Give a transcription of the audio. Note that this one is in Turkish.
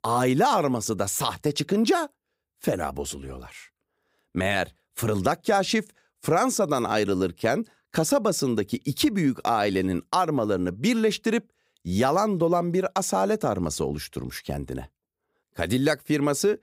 aile arması da sahte çıkınca fena bozuluyorlar. Meğer fırıldak kaşif Fransa'dan ayrılırken kasabasındaki iki büyük ailenin armalarını birleştirip yalan dolan bir asalet arması oluşturmuş kendine. Kadillak firması